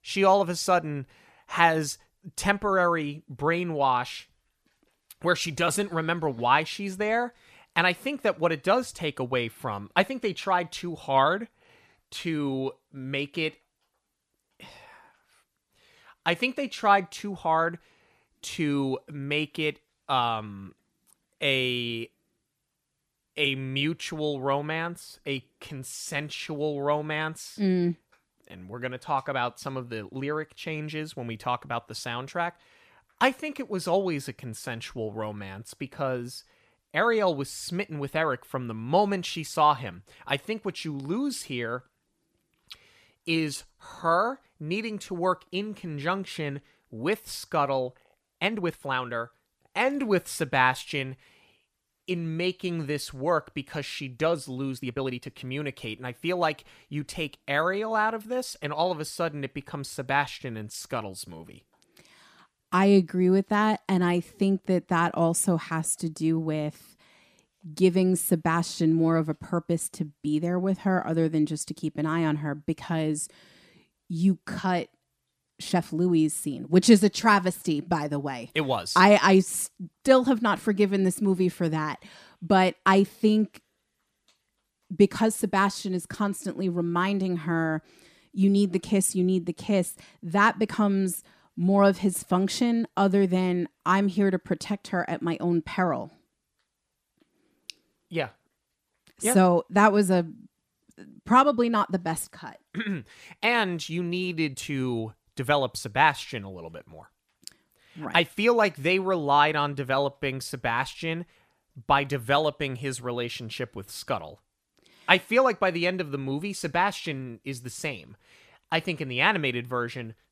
she all of a sudden has temporary brainwash where she doesn't remember why she's there. And I think that what it does take away from, I think they tried too hard to make it. I think they tried too hard to make it um, a a mutual romance, a consensual romance. Mm. And we're gonna talk about some of the lyric changes when we talk about the soundtrack. I think it was always a consensual romance because Ariel was smitten with Eric from the moment she saw him. I think what you lose here, is her needing to work in conjunction with Scuttle and with Flounder and with Sebastian in making this work because she does lose the ability to communicate. And I feel like you take Ariel out of this, and all of a sudden it becomes Sebastian in Scuttle's movie. I agree with that. And I think that that also has to do with giving Sebastian more of a purpose to be there with her other than just to keep an eye on her because you cut Chef Louis scene, which is a travesty, by the way. It was. I, I still have not forgiven this movie for that, but I think because Sebastian is constantly reminding her, you need the kiss, you need the kiss, that becomes more of his function other than I'm here to protect her at my own peril. Yeah. yeah so that was a probably not the best cut and you needed to develop sebastian a little bit more right. i feel like they relied on developing sebastian by developing his relationship with scuttle i feel like by the end of the movie sebastian is the same i think in the animated version